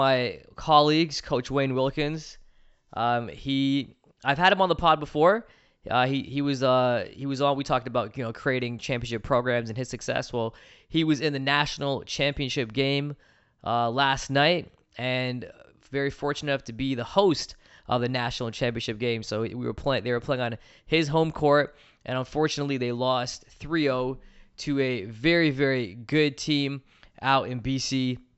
colleagues, Coach Wayne Wilkins. Um, he I've had him on the pod before. Uh, he, he was uh he was all we talked about you know creating championship programs and his success. Well, he was in the national championship game uh, last night and very fortunate enough to be the host of the national championship game. So we were playing, they were playing on his home court, and unfortunately they lost 3-0 to a very very good team out in BC.